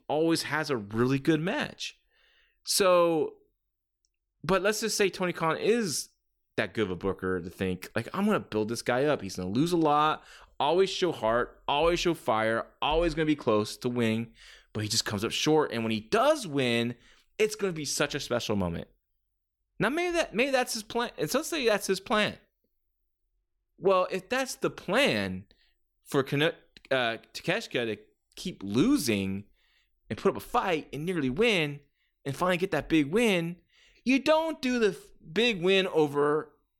always has a really good match. So, but let's just say Tony Khan is that good of a booker to think, like I'm gonna build this guy up. He's gonna lose a lot. Always show heart. Always show fire. Always gonna be close to win, but he just comes up short. And when he does win, it's gonna be such a special moment. Now, maybe that, maybe that's his plan. It's, let's say that's his plan. Well, if that's the plan for uh, Takeshka to keep losing and put up a fight and nearly win and finally get that big win, you don't do the big win over